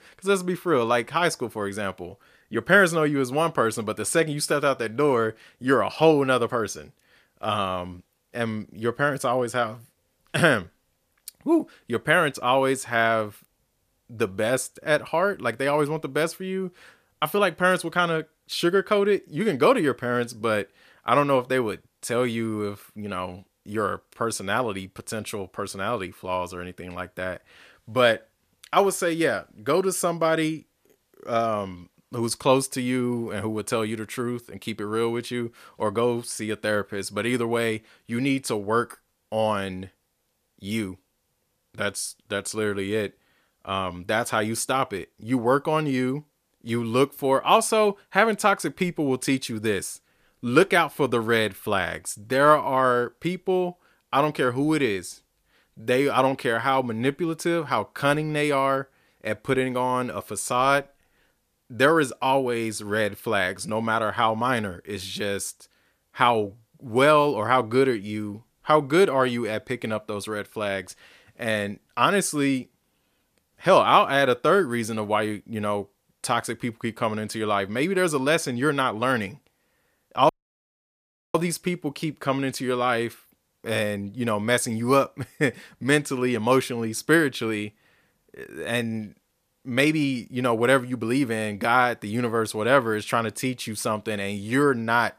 let's be real like high school for example your parents know you as one person but the second you stepped out that door you're a whole nother person Um, And your parents always have your parents always have the best at heart. Like they always want the best for you. I feel like parents will kind of sugarcoat it. You can go to your parents, but I don't know if they would tell you if, you know, your personality, potential personality flaws or anything like that. But I would say, yeah, go to somebody, um, who's close to you and who will tell you the truth and keep it real with you or go see a therapist but either way you need to work on you that's that's literally it um that's how you stop it you work on you you look for also having toxic people will teach you this look out for the red flags there are people I don't care who it is they I don't care how manipulative how cunning they are at putting on a facade there is always red flags no matter how minor it's just how well or how good are you how good are you at picking up those red flags and honestly hell i'll add a third reason of why you know toxic people keep coming into your life maybe there's a lesson you're not learning all these people keep coming into your life and you know messing you up mentally emotionally spiritually and maybe you know whatever you believe in god the universe whatever is trying to teach you something and you're not